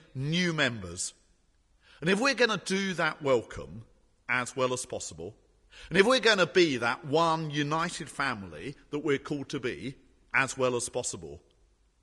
new members. And if we're going to do that welcome as well as possible, and if we're going to be that one united family that we're called to be as well as possible,